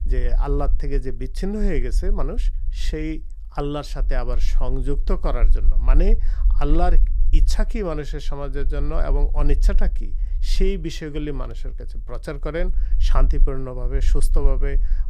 آللہ تھی جو بھین گیسے مانوش آللہ ساتھ آپ سنجکت کرار میرے آللہ اچھا کہ مانس انچاٹا کہ مانشر کا پرچار کریں شانپورن